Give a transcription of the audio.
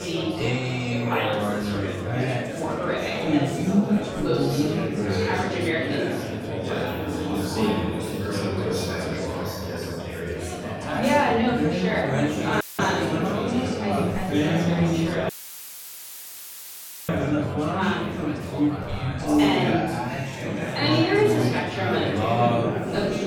day or an event for you to remember it. When when, I, when I'm with my family, when I, when I'm with a group of people that I actually fuck with, I love,